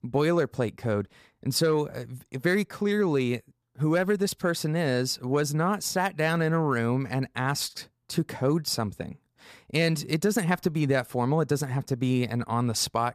boilerplate code. And so, uh, very clearly, whoever this person is was not sat down in a room and asked to code something. And it doesn't have to be that formal. It doesn't have to be an on the spot